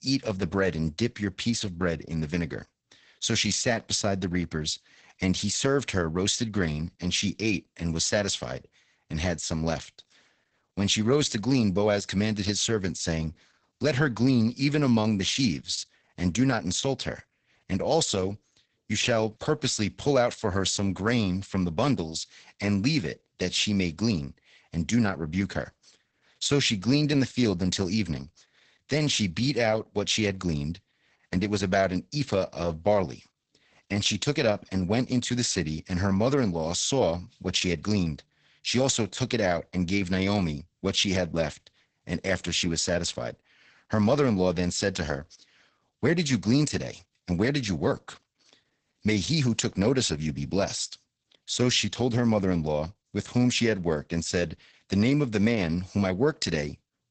eat of the bread, and dip your piece of bread in the vinegar. So she sat beside the reapers, and he served her roasted grain, and she ate and was satisfied, and had some left. When she rose to glean, Boaz commanded his servants, saying, Let her glean even among the sheaves, and do not insult her. And also, you shall purposely pull out for her some grain from the bundles, and leave it, that she may glean, and do not rebuke her. So she gleaned in the field until evening. Then she beat out what she had gleaned, and it was about an ephah of barley. And she took it up and went into the city, and her mother in law saw what she had gleaned. She also took it out and gave Naomi what she had left, and after she was satisfied, her mother-in-law then said to her, "Where did you glean today? and where did you work? May he who took notice of you be blessed." So she told her mother-in-law, with whom she had worked, and said, "The name of the man whom I work today,